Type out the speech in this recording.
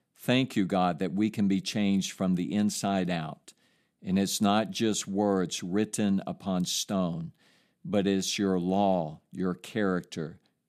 thank you god that we can be changed from the inside out and it's not just words written upon stone, but it's your law, your character,